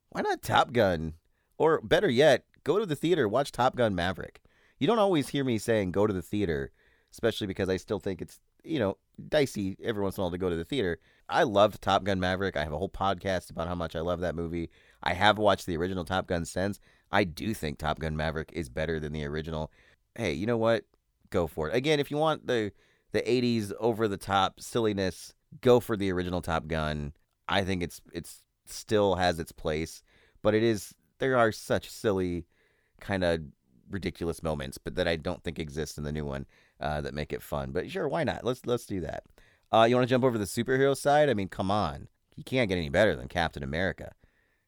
Why not Top Gun? Or better yet, go to the theater, watch Top Gun Maverick. You don't always hear me saying go to the theater, especially because I still think it's you know dicey every once in a while to go to the theater. I love Top Gun Maverick. I have a whole podcast about how much I love that movie. I have watched the original Top Gun since. I do think Top Gun Maverick is better than the original. Hey, you know what? Go for it again. If you want the, the '80s over-the-top silliness, go for the original Top Gun. I think it's it's still has its place, but it is there are such silly, kind of ridiculous moments, but that I don't think exist in the new one uh, that make it fun. But sure, why not? Let's let's do that. Uh, you want to jump over to the superhero side? I mean, come on, you can't get any better than Captain America.